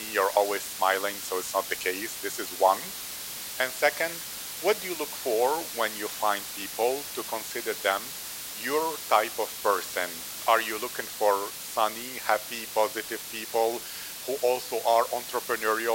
you're always smiling, so it's not the case. This is one. And second, what do you look for when you find people to consider them? Your type of person? Are you looking for sunny, happy, positive people who also are